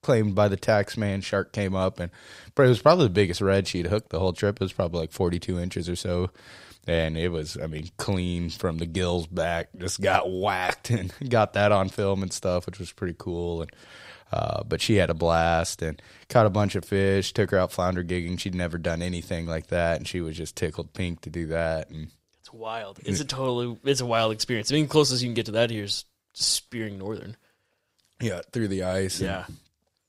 claimed by the tax man. Shark came up, and but it was probably the biggest red she'd hooked the whole trip. It was probably like 42 inches or so. And it was, I mean, clean from the gills back. Just got whacked and got that on film and stuff, which was pretty cool. And uh, but she had a blast and caught a bunch of fish. Took her out flounder gigging. She'd never done anything like that, and she was just tickled pink to do that. And it's wild. It's a totally, it's a wild experience. I mean, the closest you can get to that here is spearing northern. Yeah, through the ice. Yeah. And,